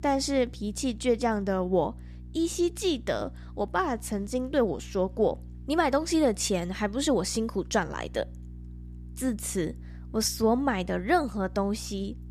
但是脾气倔强的我，依稀记得我爸曾经对我说过：“你买东西的钱还不是我辛苦赚来的。”自此，我所买的任何东西